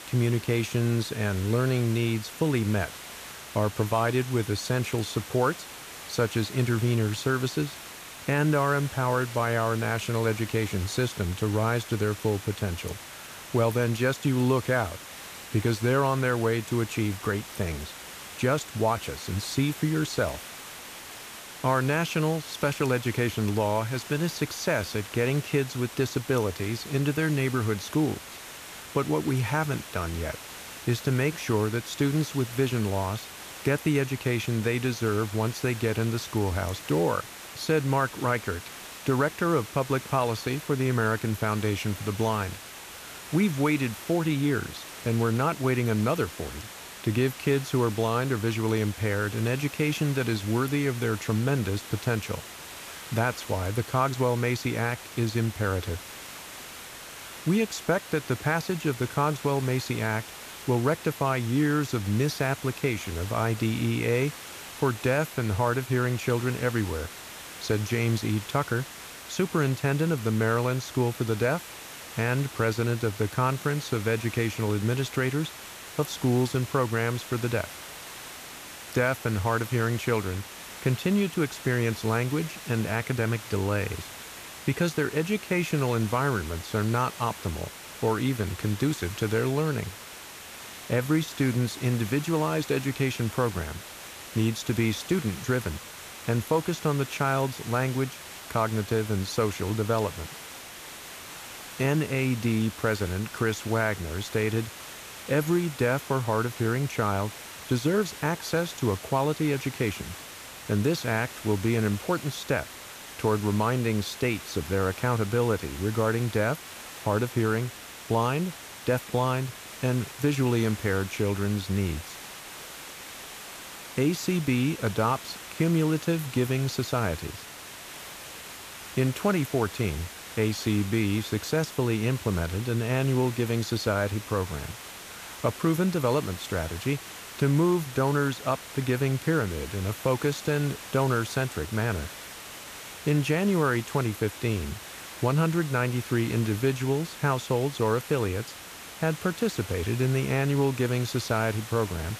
communications and learning needs fully met, are provided with essential supports, such as intervener services, and are empowered by our national education system to rise to their full potential well then just you look out because they're on their way to achieve great things just watch us and see for yourself our national special education law has been a success at getting kids with disabilities into their neighborhood schools but what we haven't done yet is to make sure that students with vision loss get the education they deserve once they get in the schoolhouse door Said Mark Reichert, Director of Public Policy for the American Foundation for the Blind. We've waited 40 years and we're not waiting another 40 to give kids who are blind or visually impaired an education that is worthy of their tremendous potential. That's why the Cogswell-Macy Act is imperative. We expect that the passage of the Cogswell-Macy Act will rectify years of misapplication of IDEA for deaf and hard of hearing children everywhere. Said James E. Tucker, superintendent of the Maryland School for the Deaf and president of the Conference of Educational Administrators of Schools and Programs for the Deaf. Deaf and hard of hearing children continue to experience language and academic delays because their educational environments are not optimal or even conducive to their learning. Every student's individualized education program needs to be student driven. And focused on the child's language, cognitive, and social development. NAD President Chris Wagner stated Every deaf or hard of hearing child deserves access to a quality education, and this act will be an important step toward reminding states of their accountability regarding deaf, hard of hearing, blind, deafblind, and visually impaired children's needs. ACB adopts cumulative giving societies. In 2014, ACB successfully implemented an annual giving society program, a proven development strategy to move donors up the giving pyramid in a focused and donor centric manner. In January 2015, 193 individuals, households, or affiliates had participated in the annual giving society program.